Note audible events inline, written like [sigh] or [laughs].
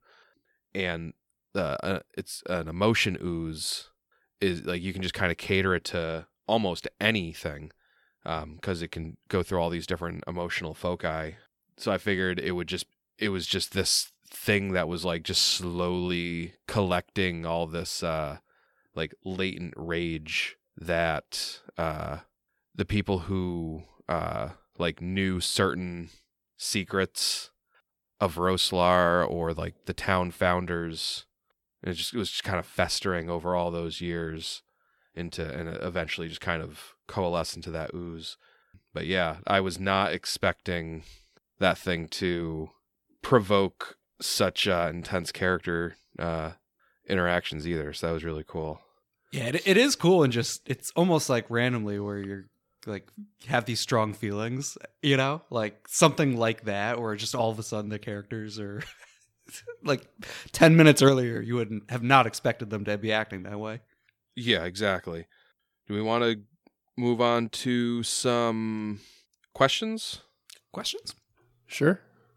and uh, uh, it's an emotion ooze. Is like you can just kind of cater it to almost anything, because um, it can go through all these different emotional foci. So I figured it would just it was just this thing that was like just slowly collecting all this uh, like latent rage that. Uh, the people who uh, like knew certain secrets of Roslar or like the town founders. And it just it was just kind of festering over all those years into and eventually just kind of coalesce into that ooze. But yeah, I was not expecting that thing to provoke such uh, intense character uh, interactions either. So that was really cool. Yeah, it is cool and just it's almost like randomly where you're like have these strong feelings, you know? Like something like that or just all of a sudden the characters are [laughs] like 10 minutes earlier you wouldn't have not expected them to be acting that way. Yeah, exactly. Do we want to move on to some questions? Questions? Sure.